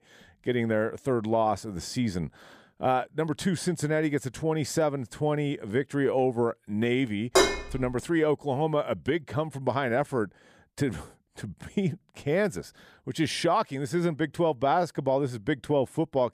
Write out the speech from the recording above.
getting their third loss of the season uh, number two cincinnati gets a 27-20 victory over navy to so number three oklahoma a big come-from-behind effort to, to beat kansas which is shocking this isn't big 12 basketball this is big 12 football